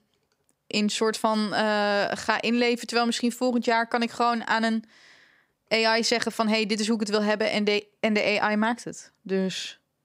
in soort van uh, ga inleven. Terwijl misschien volgend jaar kan ik gewoon aan een AI zeggen van hey, dit is hoe ik het wil hebben. En de, en de AI maakt het. Dus